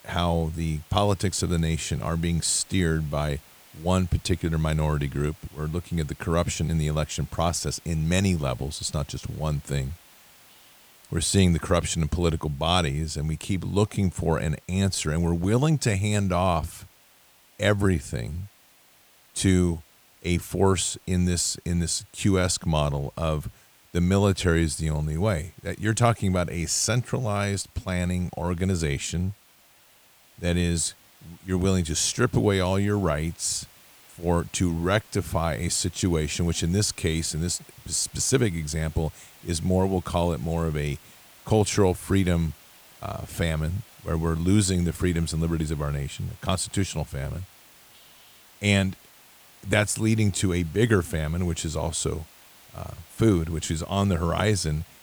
how the politics of the nation are being steered by one particular minority group we're looking at the corruption in the election process in many levels it's not just one thing we're seeing the corruption in political bodies and we keep looking for an answer and we're willing to hand off everything to a force in this in this esque model of the military is the only way that you're talking about a centralized planning organization that is you're willing to strip away all your rights for to rectify a situation which in this case in this specific example is more we'll call it more of a cultural freedom uh, famine where we're losing the freedoms and liberties of our nation a constitutional famine and that's leading to a bigger famine which is also uh, food, which is on the horizon.